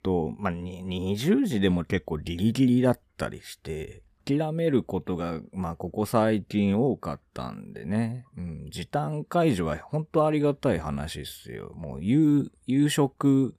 と、まあ、20時でも結構ギリギリだったりして、諦めることが、ま、ここ最近多かったんでね、うん、時短解除は本当ありがたい話っすよ。もう、夕、夕食